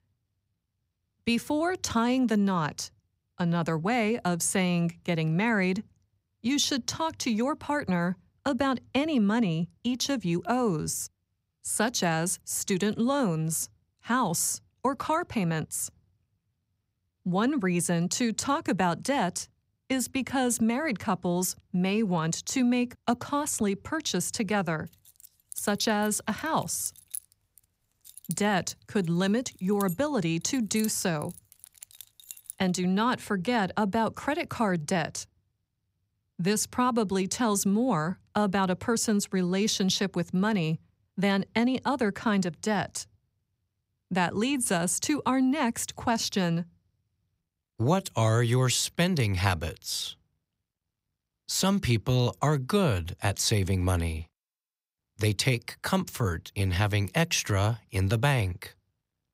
Before tying the knot, another way of saying getting married, you should talk to your partner about any money each of you owes. Such as student loans, house, or car payments. One reason to talk about debt is because married couples may want to make a costly purchase together, such as a house. Debt could limit your ability to do so. And do not forget about credit card debt. This probably tells more about a person's relationship with money. Than any other kind of debt. That leads us to our next question What are your spending habits? Some people are good at saving money. They take comfort in having extra in the bank.